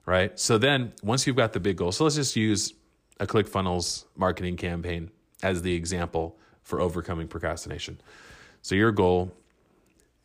right? So then once you've got the big goal, so let's just use a ClickFunnels marketing campaign. As the example for overcoming procrastination. So, your goal